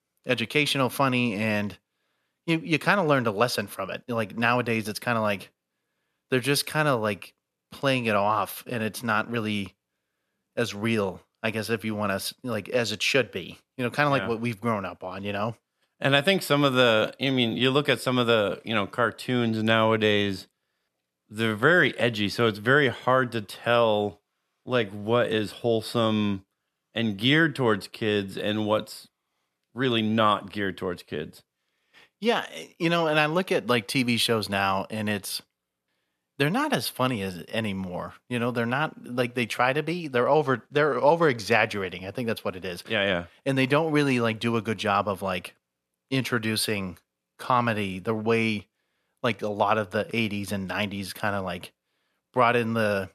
educational, funny, and you you kind of learned a lesson from it. Like nowadays, it's kind of like they're just kind of like. Playing it off, and it's not really as real, I guess, if you want to, like, as it should be, you know, kind of yeah. like what we've grown up on, you know? And I think some of the, I mean, you look at some of the, you know, cartoons nowadays, they're very edgy. So it's very hard to tell, like, what is wholesome and geared towards kids and what's really not geared towards kids. Yeah. You know, and I look at, like, TV shows now, and it's, they're not as funny as anymore you know they're not like they try to be they're over they're over exaggerating i think that's what it is yeah yeah and they don't really like do a good job of like introducing comedy the way like a lot of the 80s and 90s kind of like brought in the